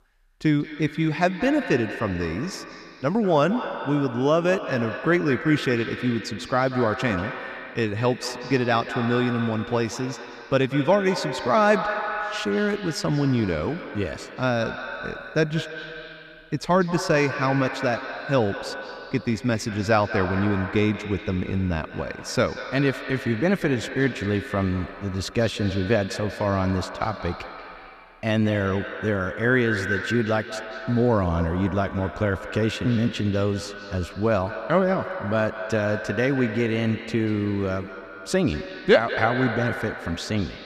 to, if you have benefited from these, number one, we would love it and greatly appreciate it if you would subscribe to our channel. It helps get it out to a million and one places. But if you've already subscribed, share it with someone you know yes uh, that just it's hard to say how much that helps get these messages out there when you engage with them in that way so and if if you've benefited spiritually from the discussions we've had so far on this topic and there there are areas that you'd like more on or you'd like more clarification mm-hmm. mention those as well oh yeah but uh, today we get into uh, singing yeah how, how we benefit from singing